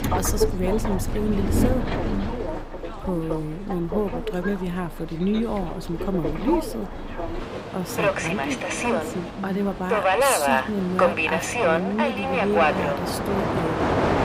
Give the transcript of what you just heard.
Og så skulle vi alle sammen skrive en lille seddel mm-hmm. på øh, nogle håb og drømme, vi har for det nye år, og som kommer med lyset. Og så brændte vi kransen. Mm-hmm. Og det var bare sådan en mørk aften, men midt i det hele der, der stod øh,